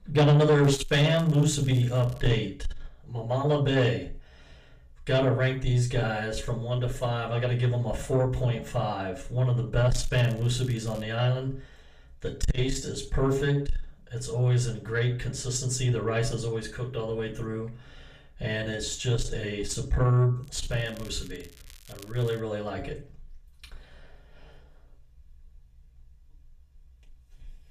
got another Spam musubi update Mamala Bay. Got to rank these guys from one to five. I got to give them a 4.5. One of the best Spam musubis on the island. The taste is perfect. It's always in great consistency. The rice is always cooked all the way through. And it's just a superb spam musubi. I really, really like it.